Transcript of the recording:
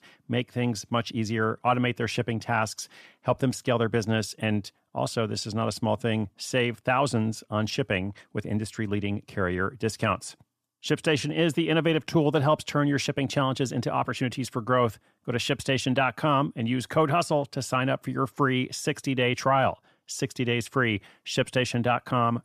make things much easier, automate their shipping tasks, help them scale their business, and also, this is not a small thing, save thousands on shipping with industry-leading carrier discounts. ShipStation is the innovative tool that helps turn your shipping challenges into opportunities for growth. Go to shipstation.com and use code Hustle to sign up for your free 60-day trial. 60 days free. ShipStation.com